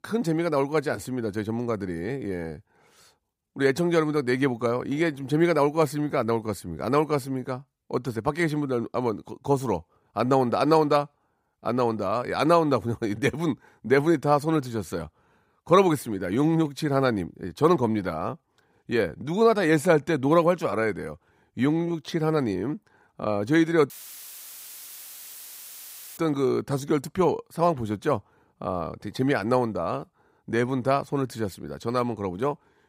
큰 재미가 나올 것 같지 않습니다. 저희 전문가들이. 예. 우리 애청자 여러분도 내기해 볼까요? 이게 좀 재미가 나올 것같습니까안 나올 것같습니까안 나올 것같습니까 어떠세요? 밖에 계신 분들 한번 거스로. 안 나온다, 안 나온다, 안 나온다, 예, 안 나온다. 그냥 네 분, 네 분이 다 손을 드셨어요 걸어보겠습니다. 667 하나님. 예, 저는 겁니다. 예. 누구나 다 예스할 때 노라고 할줄 알아야 돼요. 667 하나님. 어, 저희들이 어떤 그 다수결 투표 상황 보셨죠? 어, 되게 재미 안 나온다. 네분다 손을 드셨습니다전 한번 걸어보죠.